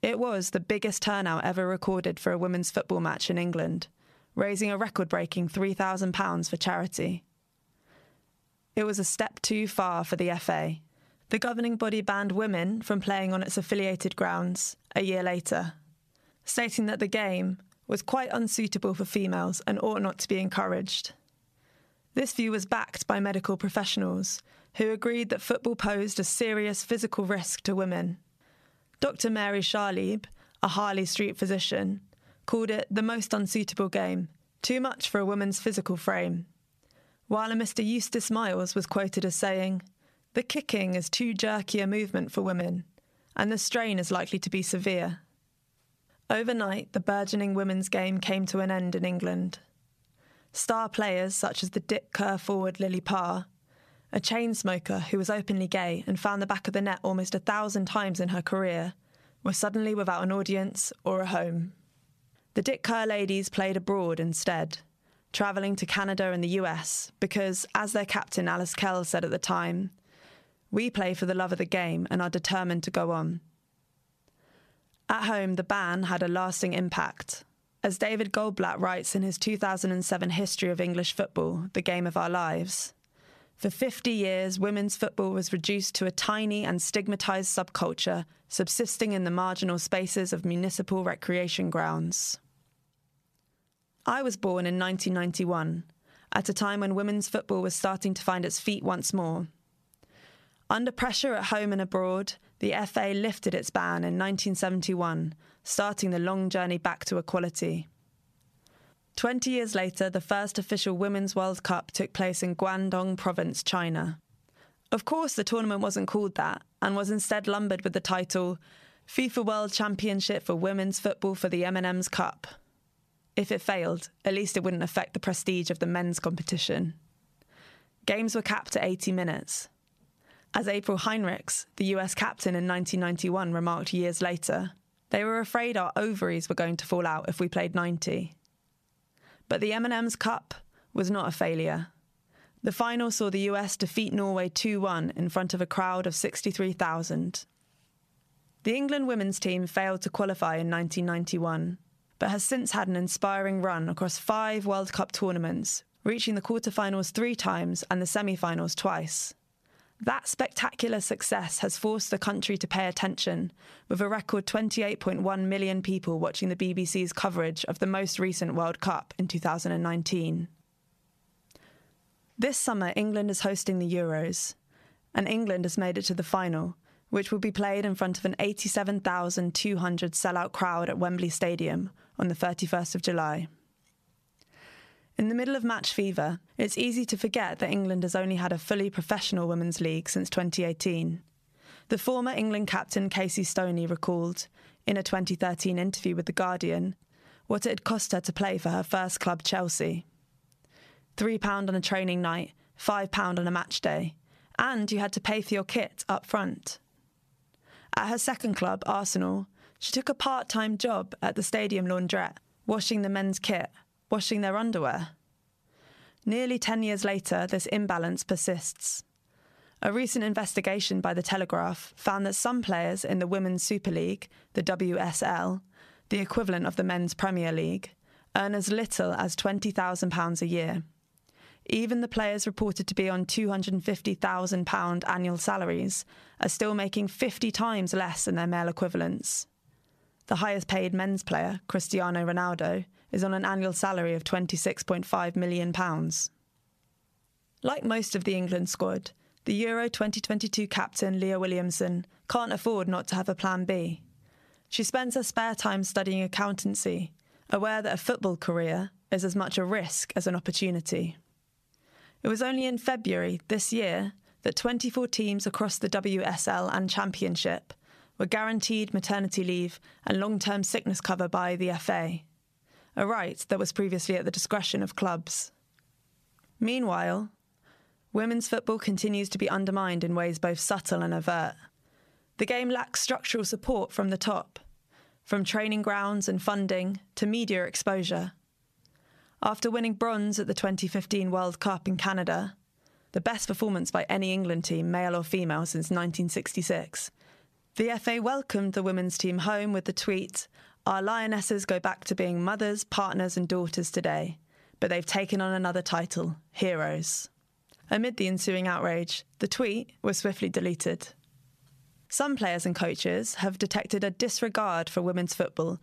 it was the biggest turnout ever recorded for a women's football match in England raising a record breaking 3000 pounds for charity it was a step too far for the FA the governing body banned women from playing on its affiliated grounds a year later stating that the game was quite unsuitable for females and ought not to be encouraged. This view was backed by medical professionals, who agreed that football posed a serious physical risk to women. Dr. Mary Charlieb, a Harley Street physician, called it the most unsuitable game, too much for a woman's physical frame. While a Mr. Eustace Miles was quoted as saying, The kicking is too jerky a movement for women, and the strain is likely to be severe overnight the burgeoning women's game came to an end in england star players such as the dick kerr forward lily parr a chain smoker who was openly gay and found the back of the net almost a thousand times in her career were suddenly without an audience or a home the dick kerr ladies played abroad instead travelling to canada and the us because as their captain alice kell said at the time we play for the love of the game and are determined to go on at home, the ban had a lasting impact. As David Goldblatt writes in his 2007 History of English Football, The Game of Our Lives, for 50 years, women's football was reduced to a tiny and stigmatised subculture, subsisting in the marginal spaces of municipal recreation grounds. I was born in 1991, at a time when women's football was starting to find its feet once more. Under pressure at home and abroad, the FA lifted its ban in 1971, starting the long journey back to equality. Twenty years later, the first official women's World Cup took place in Guangdong Province, China. Of course, the tournament wasn't called that and was instead lumbered with the title FIFA World Championship for Women's Football for the M&M's Cup. If it failed, at least it wouldn't affect the prestige of the men's competition. Games were capped at 80 minutes. As April Heinrichs, the US captain in 1991, remarked years later, "They were afraid our ovaries were going to fall out if we played 90." But the M&M's Cup was not a failure. The final saw the US defeat Norway 2-1 in front of a crowd of 63,000. The England women's team failed to qualify in 1991, but has since had an inspiring run across five World Cup tournaments, reaching the quarterfinals three times and the semifinals twice. That spectacular success has forced the country to pay attention, with a record 28.1 million people watching the BBC's coverage of the most recent World Cup in 2019. This summer, England is hosting the Euros, and England has made it to the final, which will be played in front of an 87,200 sellout crowd at Wembley Stadium on the 31st of July. In the middle of match fever, it's easy to forget that England has only had a fully professional women's league since 2018. The former England captain Casey Stoney recalled, in a 2013 interview with The Guardian, what it had cost her to play for her first club, Chelsea £3 on a training night, £5 on a match day, and you had to pay for your kit up front. At her second club, Arsenal, she took a part time job at the stadium laundrette, washing the men's kit, washing their underwear. Nearly 10 years later, this imbalance persists. A recent investigation by The Telegraph found that some players in the Women's Super League, the WSL, the equivalent of the Men's Premier League, earn as little as £20,000 a year. Even the players reported to be on £250,000 annual salaries are still making 50 times less than their male equivalents. The highest paid men's player, Cristiano Ronaldo, is on an annual salary of £26.5 million like most of the england squad the euro 2022 captain leah williamson can't afford not to have a plan b she spends her spare time studying accountancy aware that a football career is as much a risk as an opportunity it was only in february this year that 24 teams across the wsl and championship were guaranteed maternity leave and long-term sickness cover by the fa a right that was previously at the discretion of clubs. Meanwhile, women's football continues to be undermined in ways both subtle and overt. The game lacks structural support from the top, from training grounds and funding to media exposure. After winning bronze at the 2015 World Cup in Canada, the best performance by any England team, male or female, since 1966, the FA welcomed the women's team home with the tweet our lionesses go back to being mothers partners and daughters today but they've taken on another title heroes amid the ensuing outrage the tweet was swiftly deleted some players and coaches have detected a disregard for women's football